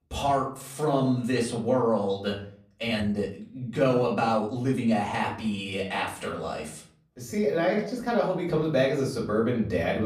part from this world mm-hmm. and go about living a happy afterlife. See, and I just kind of hope he comes back as a suburban dad